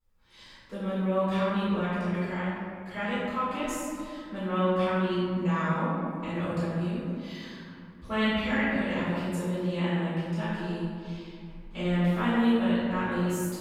the Monroe County Black Democratic Caucus, Monroe County NOW, N-O-W, Planned Parenthood Advocates of Indiana and Kentucky, and finally, but not least,